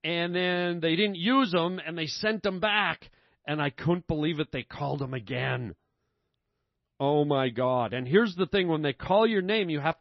And then they didn't use him and they sent him back. And I couldn't believe it. They called him again. Oh, my God. And here's the thing when they call your name, you have